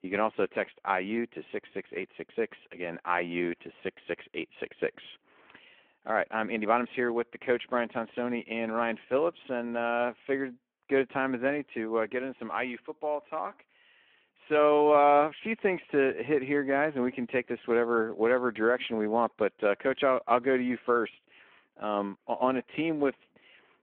You can also text IU to six six eight six six. Again, IU to six six eight six six. All right, I'm Andy Bottoms here with the coach Brian Tonsoni and Ryan Phillips, and uh, figured good time as any to uh, get into some IU football talk. So, a uh, few things to hit here, guys, and we can take this whatever whatever direction we want. But, uh, Coach, I'll, I'll go to you first. Um, on a team with